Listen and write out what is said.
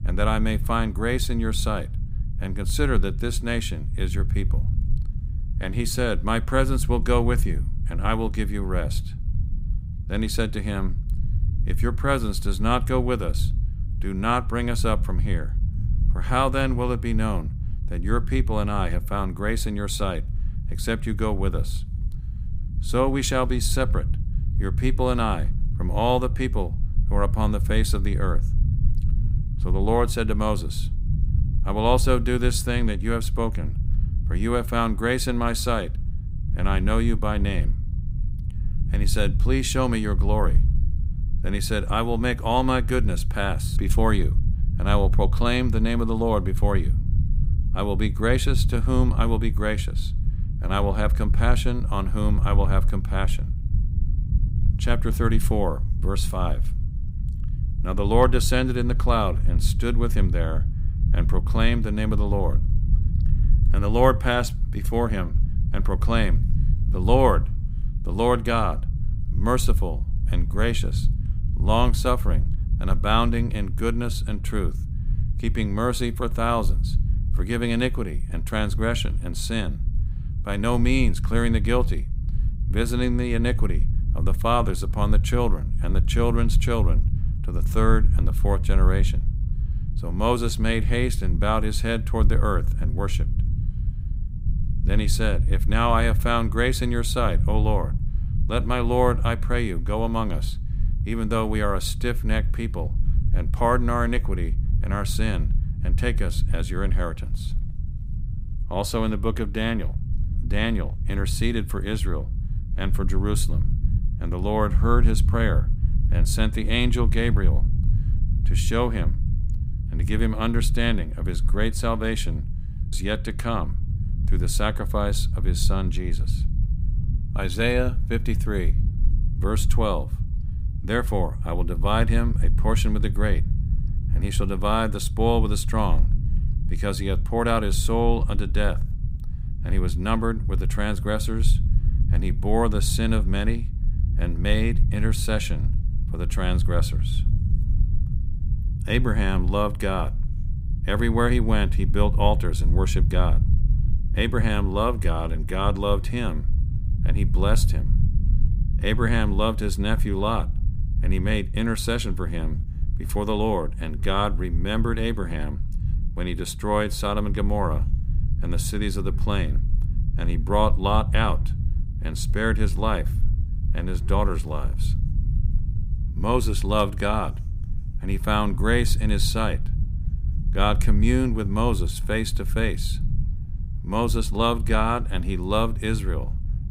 and that I may find grace in your sight, and consider that this nation is your people. And he said, My presence will go with you, and I will give you rest. Then he said to him, If your presence does not go with us, do not bring us up from here. For how then will it be known that your people and I have found grace in your sight, except you go with us? So we shall be separate, your people and I, from all the people who are upon the face of the earth. So the Lord said to Moses, I will also do this thing that you have spoken, for you have found grace in my sight, and I know you by name. And he said, Please show me your glory. Then he said, I will make all my goodness pass before you. And I will proclaim the name of the Lord before you. I will be gracious to whom I will be gracious, and I will have compassion on whom I will have compassion. Chapter 34, verse 5. Now the Lord descended in the cloud, and stood with him there, and proclaimed the name of the Lord. And the Lord passed before him, and proclaimed, The Lord, the Lord God, merciful and gracious, long suffering. And abounding in goodness and truth, keeping mercy for thousands, forgiving iniquity and transgression and sin, by no means clearing the guilty, visiting the iniquity of the fathers upon the children and the children's children to the third and the fourth generation. So Moses made haste and bowed his head toward the earth and worshipped. Then he said, If now I have found grace in your sight, O Lord, let my Lord, I pray you, go among us even though we are a stiff necked people and pardon our iniquity and our sin and take us as your inheritance. also in the book of daniel daniel interceded for israel and for jerusalem and the lord heard his prayer and sent the angel gabriel to show him and to give him understanding of his great salvation that is yet to come through the sacrifice of his son jesus isaiah fifty three verse twelve. Therefore, I will divide him a portion with the great, and he shall divide the spoil with the strong, because he hath poured out his soul unto death. And he was numbered with the transgressors, and he bore the sin of many, and made intercession for the transgressors. Abraham loved God. Everywhere he went, he built altars and worshipped God. Abraham loved God, and God loved him, and he blessed him. Abraham loved his nephew Lot. And he made intercession for him before the Lord. And God remembered Abraham when he destroyed Sodom and Gomorrah and the cities of the plain. And he brought Lot out and spared his life and his daughters' lives. Moses loved God and he found grace in his sight. God communed with Moses face to face. Moses loved God and he loved Israel